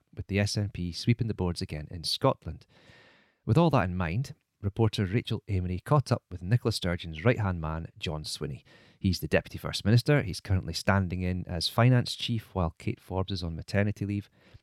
with the SNP sweeping the boards again in Scotland. With all that in mind, Reporter Rachel Amory caught up with Nicola Sturgeon's right hand man, John Swinney. He's the Deputy First Minister. He's currently standing in as Finance Chief while Kate Forbes is on maternity leave.